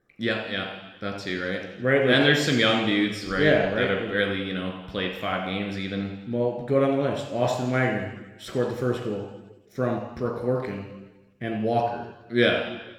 Yeah. Yeah too right right like, and there's some young dudes right yeah right that have like, barely you know played five games even well go down the list austin wagner scored the first goal from procorkin and walker yeah